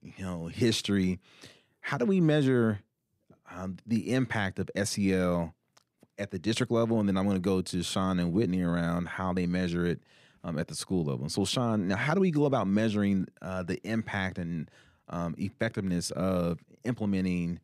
you know, history, how do we measure um, the impact of SEL? At the district level, and then I'm gonna to go to Sean and Whitney around how they measure it um, at the school level. So, Sean, now how do we go about measuring uh, the impact and um, effectiveness of implementing